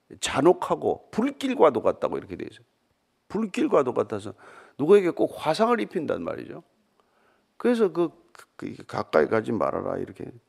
잔혹하고 불길과도 같다고 이렇게 돼있어요. 불길과도 같아서 누구에게 꼭 화상을 입힌단 말이죠. 그래서 그, 그, 그 가까이 가지 말아라 이렇게.